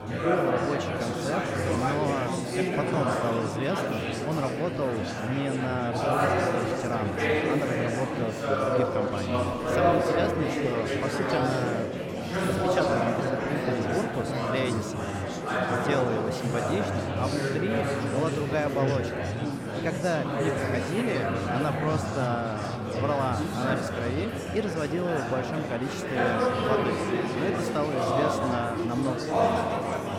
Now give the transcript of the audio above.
Был рабочий концепт, но, как потом стало известно, он работал не на разработках даже Тиранос, а на разработках других компаний. Самое интересное, что, по сути, она распечатала на 3D-принтере корпус для Эдисона, сделала его симпатичным, а внутри была другая оболочка — и когда к ней приходили, она просто брала анализ крови и разводила его в большом количестве воды. Но это стало известно намного позже.